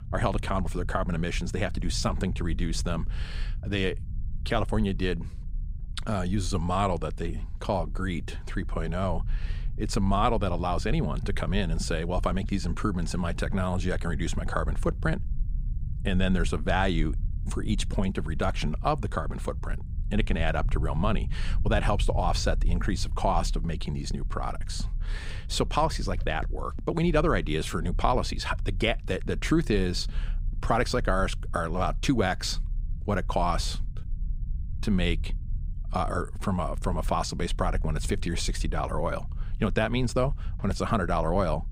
are held accountable for their carbon emissions. They have to do something to reduce them. They, California did uh, uses a model that they call GREET 3.0. It's a model that allows anyone to come in and say, "Well, if I make these improvements in my technology, I can reduce my carbon footprint." And then there's a value for each point of reduction of the carbon footprint. And it can add up to real money. Well, that helps to offset the increase of cost of making these new products. So policies like that work. But we need other ideas for new policies. The, get, the, the truth is products like ours are about 2x what it costs to make uh, or from, a, from a fossil-based product when it's $50 or $60 oil. You know what that means, though? When it's $100 oil,